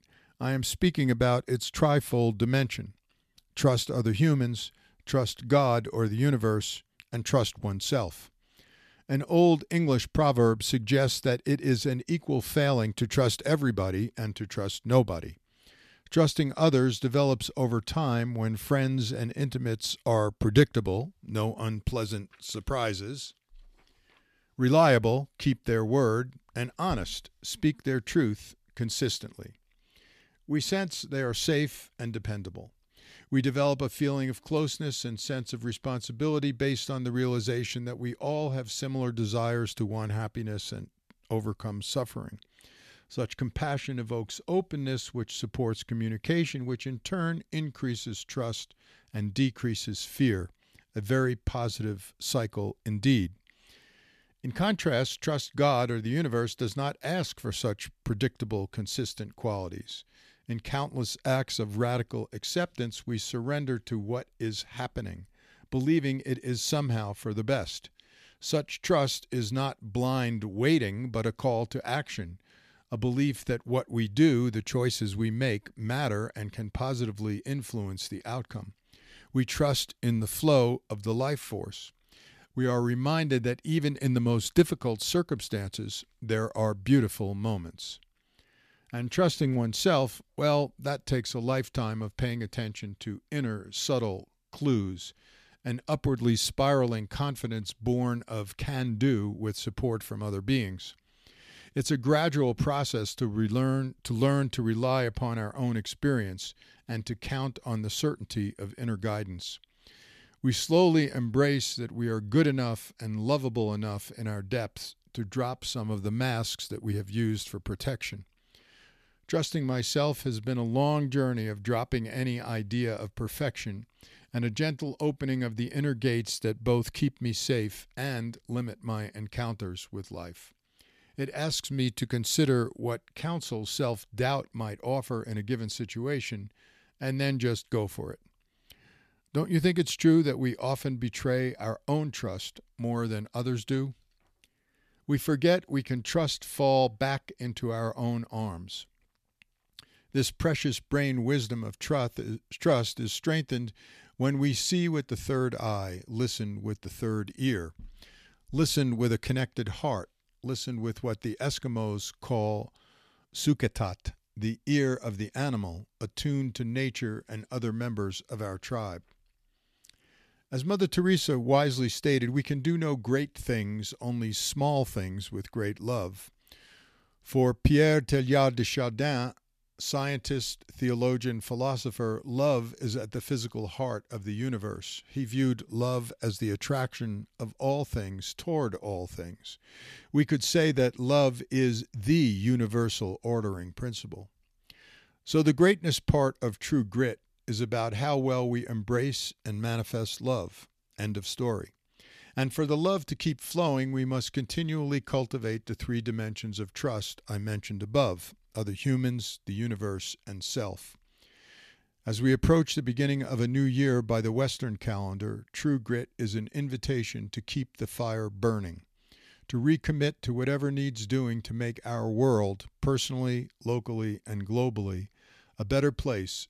I am speaking about its trifold dimension. Trust other humans, trust God or the universe. And trust oneself. An old English proverb suggests that it is an equal failing to trust everybody and to trust nobody. Trusting others develops over time when friends and intimates are predictable, no unpleasant surprises, reliable, keep their word, and honest, speak their truth consistently. We sense they are safe and dependable. We develop a feeling of closeness and sense of responsibility based on the realization that we all have similar desires to want happiness and overcome suffering. Such compassion evokes openness, which supports communication, which in turn increases trust and decreases fear. A very positive cycle indeed. In contrast, trust God or the universe does not ask for such predictable, consistent qualities. In countless acts of radical acceptance, we surrender to what is happening, believing it is somehow for the best. Such trust is not blind waiting, but a call to action, a belief that what we do, the choices we make, matter and can positively influence the outcome. We trust in the flow of the life force we are reminded that even in the most difficult circumstances there are beautiful moments and trusting oneself well that takes a lifetime of paying attention to inner subtle clues an upwardly spiraling confidence born of can do with support from other beings. it's a gradual process to relearn to learn to rely upon our own experience and to count on the certainty of inner guidance. We slowly embrace that we are good enough and lovable enough in our depths to drop some of the masks that we have used for protection. Trusting myself has been a long journey of dropping any idea of perfection and a gentle opening of the inner gates that both keep me safe and limit my encounters with life. It asks me to consider what counsel self doubt might offer in a given situation and then just go for it. Don't you think it's true that we often betray our own trust more than others do? We forget we can trust fall back into our own arms. This precious brain wisdom of trust is strengthened when we see with the third eye, listen with the third ear, listen with a connected heart, listen with what the Eskimos call suketat, the ear of the animal, attuned to nature and other members of our tribe. As Mother Teresa wisely stated, we can do no great things, only small things with great love. For Pierre Tellard de Chardin, scientist, theologian, philosopher, love is at the physical heart of the universe. He viewed love as the attraction of all things toward all things. We could say that love is the universal ordering principle. So the greatness part of true grit. Is about how well we embrace and manifest love. End of story. And for the love to keep flowing, we must continually cultivate the three dimensions of trust I mentioned above other humans, the universe, and self. As we approach the beginning of a new year by the Western calendar, true grit is an invitation to keep the fire burning, to recommit to whatever needs doing to make our world, personally, locally, and globally, a better place